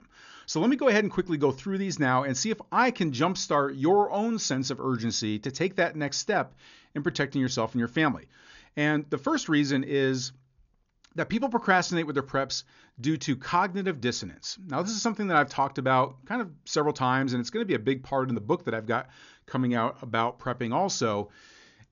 So let me go ahead and quickly go through these now and see if I can jumpstart your own sense of urgency to take that next step in protecting yourself and your family. And the first reason is. That people procrastinate with their preps due to cognitive dissonance. Now, this is something that I've talked about kind of several times, and it's gonna be a big part in the book that I've got coming out about prepping, also.